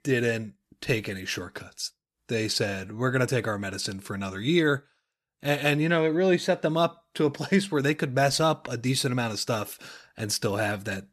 didn't take any shortcuts. They said we're gonna take our medicine for another year, and, and you know it really set them up to a place where they could mess up a decent amount of stuff and still have that